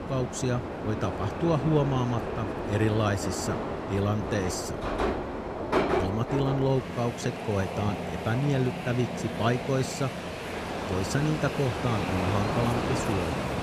voi tapahtua huomaamatta erilaisissa tilanteissa ilmatilan loukkaukset koetaan epämiellyttäviksi paikoissa, joissa niitä kohtaan on hankalampi